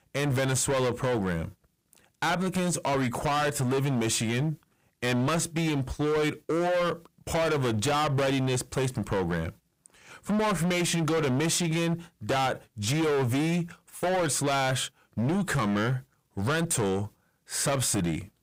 and Venezuela program. Applicants are required to live in Michigan and must be employed or Part of a job readiness placement program. For more information, go to Michigan.gov forward slash newcomer rental subsidy.